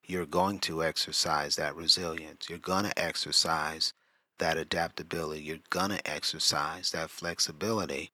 You're going to exercise that resilience. You're going to exercise that adaptability. You're going to exercise that flexibility,